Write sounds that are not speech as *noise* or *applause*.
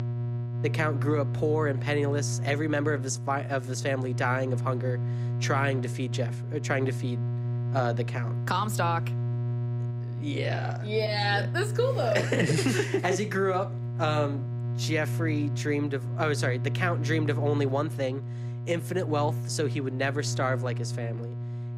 The count grew up poor and penniless. Every member of his fi- of his family dying of hunger, trying to feed Jeff- uh, trying to feed uh, the count. Comstock. Yeah. yeah. Yeah, that's cool though. *laughs* *laughs* As he grew up, um, Jeffrey dreamed of. Oh, sorry. The count dreamed of only one thing: infinite wealth, so he would never starve like his family.